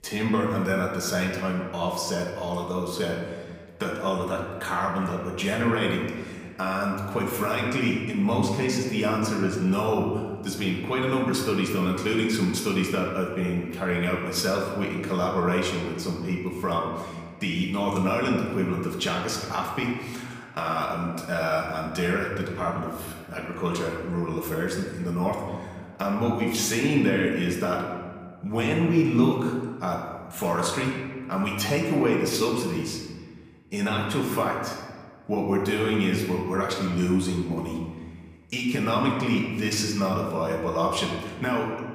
timber, and then at the same time offset all of those—that uh, all of that carbon that we're generating? And quite frankly, in most cases, the answer is no. There's been quite a number of studies done, including some studies that I've been carrying out myself in collaboration with some people from the Northern Ireland equivalent of Chagask AfB uh, and uh, Dara, and the Department of Agriculture and Rural Affairs in, in the north. And what we've seen there is that when we look at forestry and we take away the subsidies, in actual fact, what we're doing is we're, we're actually losing money. Economically, this is not a viable option. Now,